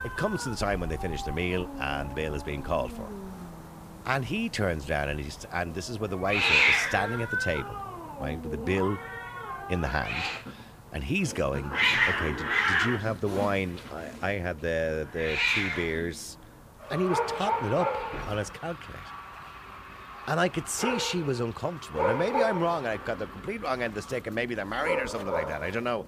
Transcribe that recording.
it comes to the time when they finish their meal and the bill is being called for. And he turns around and he's-and this is where the waiter is standing at the table, right, with the bill in the hand, and he's going. Okay, did did you have the wine? I I had the, the two beers, and he was totting it up on his calculator, and I could see she was uncomfortable. Now maybe I'm wrong, and I got the complete wrong end of the stick, and maybe they're married or something like that. I don't know.